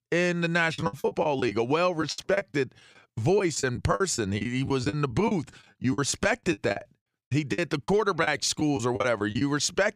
in the national football league a well respected voice and person he he was in the booth you respected that he did the quarterback schools or whatever you